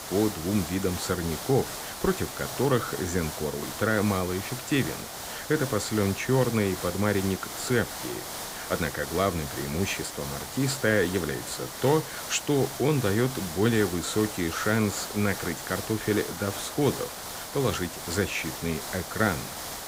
по двум видам сорняков, против которых Зенкор Ультра малоэффективен. Это послен черный и подмаринник цепки. Однако главным преимуществом артиста является то, что он дает более высокий шанс накрыть картофель до всходов, положить защитный экран.